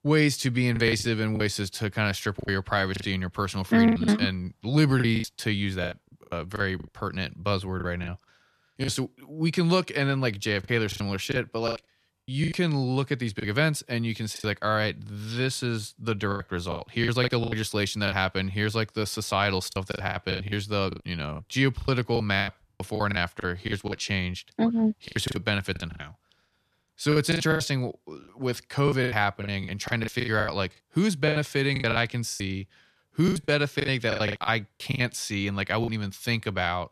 ways to be invasive and ways to, to kind of strip away your privacy and your personal freedoms mm-hmm. and liberties to use that uh, very pertinent buzzword right now you know so we can look and then like jfk they're similar shit but like you can look at these big events and you can see like all right this is the direct result here's like the legislation that happened here's like the societal stuff that happened here's the you know geopolitical map before and after here's what changed mm-hmm. here's who it benefits and how so it's interesting w- with COVID happening and trying to figure out like who's benefiting that I can see, who's benefiting that like I can't see and like I wouldn't even think about